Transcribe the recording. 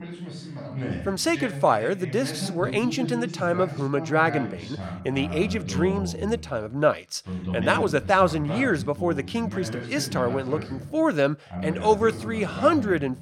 from sacred fire the disks were ancient in the time of huma dragonbane, in the age of dreams, in the time of knights. and that was a thousand years before the king priest of istar went looking for them, and over three hundred and